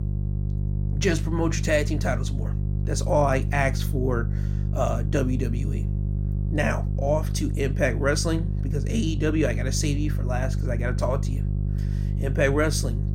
just promote your tag team titles more. That's all I ask for uh, WWE. Now, off to Impact Wrestling because AEW, I got to save you for last because I got to talk to you. Impact Wrestling,